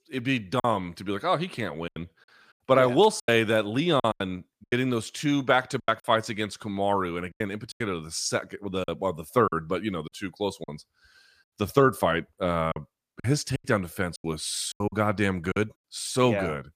it'd be dumb to be like, oh, he can't win. But yeah. I will say that Leon getting those two back-to-back fights against Kumaru, and again, in particular, the second the well, the third, but you know, the two close ones, the third fight, uh, his takedown defense was so goddamn good. So yeah. good.